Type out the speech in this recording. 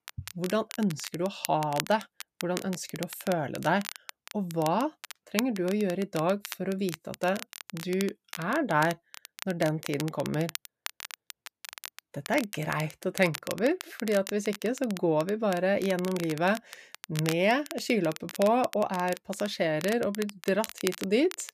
Hvordan ønsker du å ha det? Hvordan ønsker du å føle deg? Og hva trenger du å gjøre i dag for å vite at du er der, når den tiden kommer? Dette er greit å tenke over, for hvis ikke så går vi bare gjennom livet med skylapper på, og er passasjerer og blir dratt hit og dit.